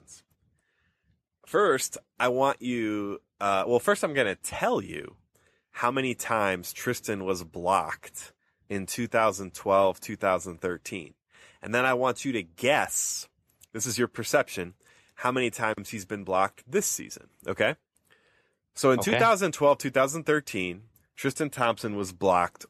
First, I want you. Uh, well, first I'm gonna tell you. How many times Tristan was blocked in 2012, 2013. And then I want you to guess, this is your perception, how many times he's been blocked this season. Okay. So in okay. 2012, 2013, Tristan Thompson was blocked